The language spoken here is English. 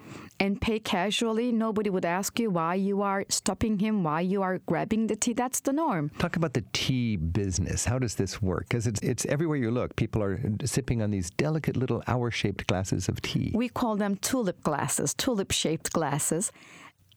And pay casually. Nobody would ask you why you are stopping him, why you are grabbing the tea. That's the norm. Talk about the tea business. How does this work? Because it's, it's everywhere you look, people are sipping on these delicate little hour shaped glasses of tea. We call them tulip glasses, tulip shaped glasses.